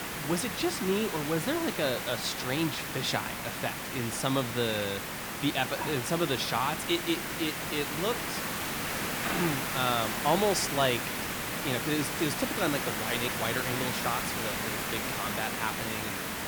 was it just me, or was there like a, a strange fisheye effect in some of the the epi- in some of the shots? It it it it looked um, almost like you know because it was, it was typically on like the wide, wider angle shots where like there was big combat happening and